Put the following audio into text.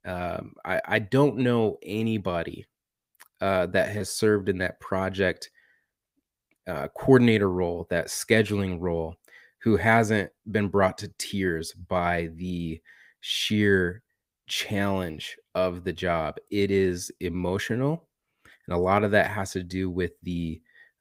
Um, I-, I don't know anybody uh, that has served in that project uh, coordinator role, that scheduling role, who hasn't been brought to tears by the Sheer challenge of the job. It is emotional, and a lot of that has to do with the uh,